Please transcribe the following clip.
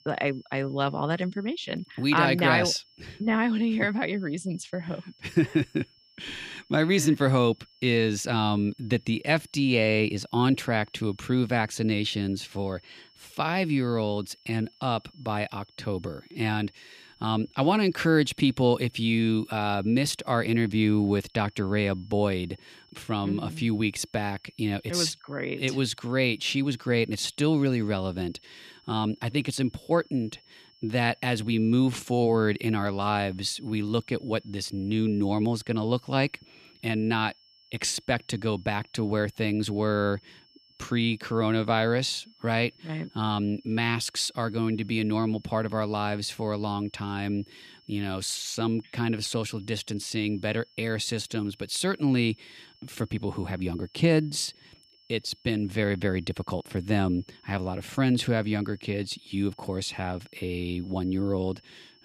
I, I love all that information. We guys um, now, now I want to hear about your reasons for hope. My reason for hope is um, that the FDA is on track to approve vaccinations for five year olds and up by October. And um, I want to encourage people if you uh, missed our interview with Dr. Rhea Boyd from Mm -hmm. a few weeks back, you know, it was great. It was great. She was great, and it's still really relevant. Um, I think it's important. That as we move forward in our lives, we look at what this new normal is going to look like and not expect to go back to where things were pre coronavirus, right? right. Um, masks are going to be a normal part of our lives for a long time. You know, some kind of social distancing, better air systems, but certainly for people who have younger kids. It's been very, very difficult for them. I have a lot of friends who have younger kids. You, of course, have a one year old